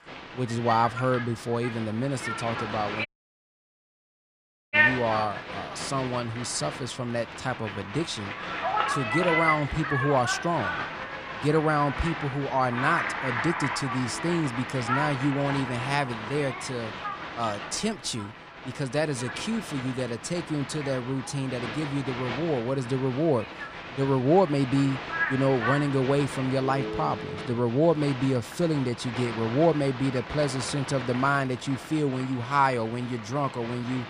which is why I've heard before, even the minister talked about when you are uh, someone who suffers from that type of addiction to get around people who are strong get around people who are not addicted to these things because now you won't even have it there to uh, tempt you because that is a cue for you that'll take you into that routine that'll give you the reward what is the reward the reward may be you know running away from your life problems the reward may be a feeling that you get reward may be the pleasant sense of the mind that you feel when you high or when you're drunk or when you